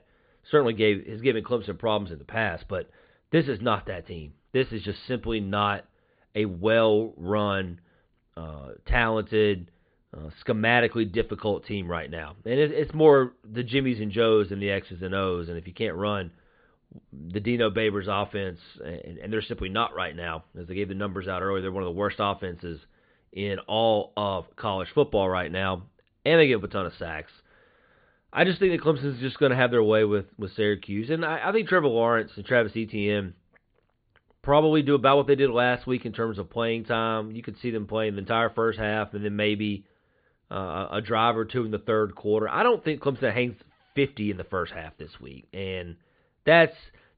certainly gave has given Clemson problems in the past, but this is not that team. This is just simply not a well-run, uh, talented. Uh, schematically difficult team right now, and it's, it's more the Jimmys and Joes and the X's and O's. And if you can't run the Dino Babers offense, and, and they're simply not right now, as they gave the numbers out earlier, they're one of the worst offenses in all of college football right now. And they give up a ton of sacks. I just think that Clemson's just going to have their way with with Syracuse, and I, I think Trevor Lawrence and Travis Etienne probably do about what they did last week in terms of playing time. You could see them playing the entire first half, and then maybe. Uh, a drive or two in the third quarter. I don't think Clemson hangs 50 in the first half this week, and that's